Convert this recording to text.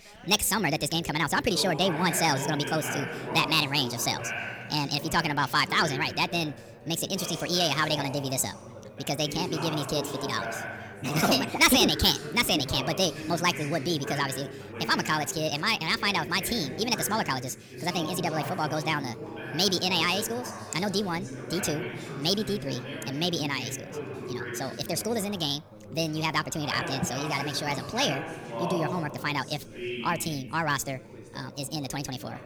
next summer that this game coming out, so I'm pretty sure day one sales is going to be close to that Madden range of sales. And, and if you're talking about five thousand, right, that then makes it interesting for EA. How are they going to divvy this up? Because they can't be giving these kids fifty dollars. Oh not saying they can't. Not saying they can't. But they most likely would be because obviously if i'm a college kid and my and i find out if my team even at the smaller colleges cuz i think NCAA football goes down to maybe NAIA schools i know D1 D2 maybe D3 and maybe NIA schools you know so if their school is in the game then you have the opportunity to opt in so you've got to make sure as a player you do your homework to find out if our team our roster um, is in the